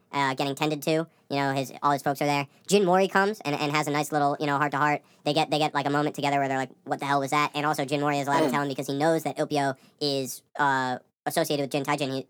getting tended to. You know his all his folks are there. Jin Mori comes and, and has a nice little you know heart to heart. They get they get like a moment together where they're like, "What the hell was that?" And also Jin Mori is allowed mm-hmm. to tell him because he knows that Opio is uh, associated with Jin Taijin. He